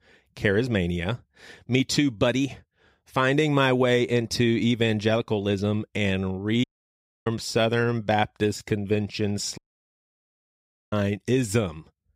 charismania, me too, buddy, finding my way into evangelicalism and reform Southern Baptist convention slash 29 ism.